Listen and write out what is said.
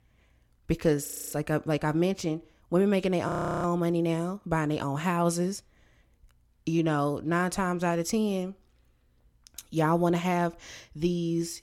because, like I've like I mentioned, women making their own money now, buying their own houses. You know, nine times out of 10, y'all want to have these,